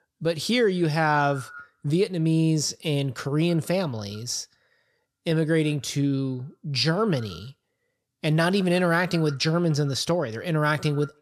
But here you have Vietnamese and Korean families immigrating to Germany, and not even interacting with Germans in the story. They're interacting with